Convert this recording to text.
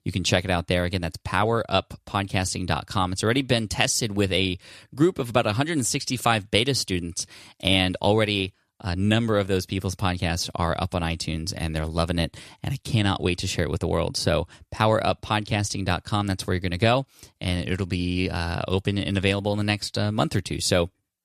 you can check it out there again that's poweruppodcasting.com it's already been tested with a group of about 165 beta students and already a number of those people's podcasts are up on iTunes and they're loving it. And I cannot wait to share it with the world. So, poweruppodcasting.com, that's where you're going to go. And it'll be uh, open and available in the next uh, month or two. So,